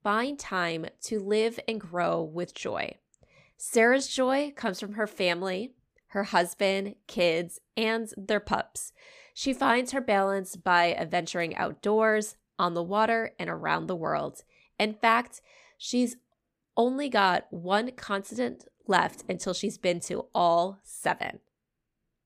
find time to live and grow with joy. Sarah's joy comes from her family, her husband, kids, and their pups. She finds her balance by adventuring outdoors, on the water, and around the world. In fact, she's only got one continent left until she's been to all seven.